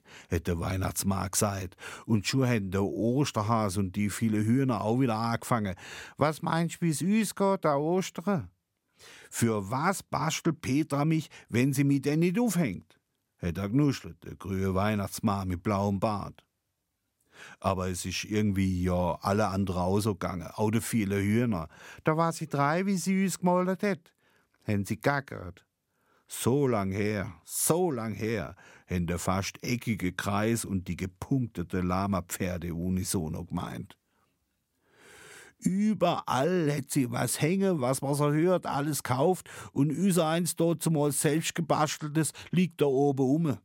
hat der Weihnachtsmarkt gesagt. Und schon der Osterhase und die viele Hühner auch wieder angefangen. Was meinst du, wie es uns geht, der Ostere? Für was bastelt Petra mich, wenn sie mich denn nicht aufhängt? Hätt er der grüne Weihnachtsmar mit blauem Bart. Aber es ist irgendwie ja alle andere so gange auch die viele Hühner. Da war sie drei, wie sie uns gemoldert hätt. Hat. sie gackert. So lang her, so lang her, händ der fast eckige Kreis und die gepunktete Lama Pferde unisono gemeint. Überall hätt sie was hängen, was was er hört, alles kauft, und unser eins zum zumal selbst gebasteltes liegt da oben ume.